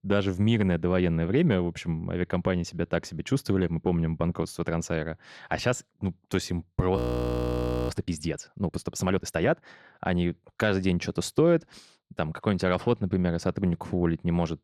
даже в мирное довоенное время, в общем, авиакомпании себя так себе чувствовали. Мы помним банкротство Трансайра. А сейчас, ну, то есть им просто пиздец. Ну, просто самолеты стоят, они каждый день что-то стоят, там какой-нибудь аэрофлот, например, сотрудников уволить не может,